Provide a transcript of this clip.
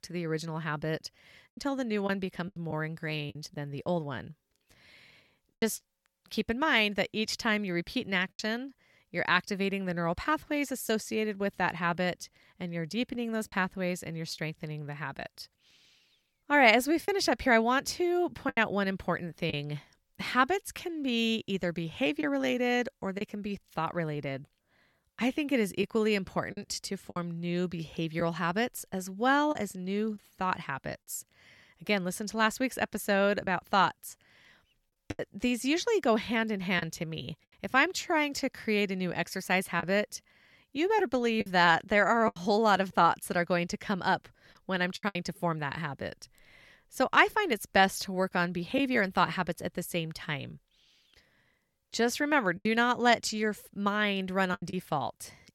to the original habit until the new one becomes more ingrained than the old one. Just keep in mind that each time you repeat an action, you're activating the neural pathways associated with that habit and you're deepening those pathways and you're strengthening the habit. All right, as we finish up here, I want to point out one important thing. Habits can be either behavior related or they can be thought related. I think it is equally important to form new behavioral habits as well as new thought habits. Again, listen to last week's episode about thoughts, but these usually go hand in hand to me. If I'm trying to create a new exercise habit, you better believe that there are a whole lot of thoughts that are going to come up when I'm trying to form that habit. So, I find it's best to work on behavior and thought habits at the same time. Just remember do not let your mind run on default.